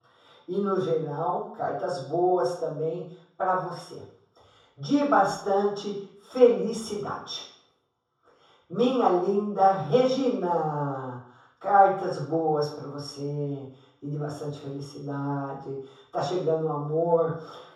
E, no geral, cartas boas também para você. De bastante felicidade. Minha linda Regina, cartas boas para você. E de bastante felicidade. tá chegando o amor.